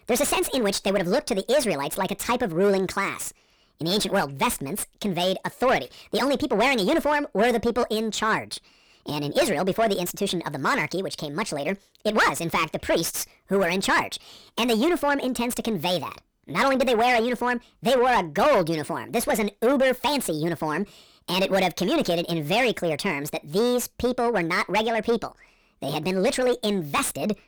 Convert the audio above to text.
There's a sense in which they would have looked to the Israelites like a type of ruling class. In the ancient world, vestments conveyed authority. The only people wearing a uniform were the people in charge. And in Israel, before the institution of the monarchy, which came much later, it was, in fact, the priests who were in charge. And the uniform intends to convey that. Not only did they wear a uniform, they wore a gold uniform. This was an uber fancy uniform, and it would have communicated in very clear terms that these people were not regular people. They had been literally invested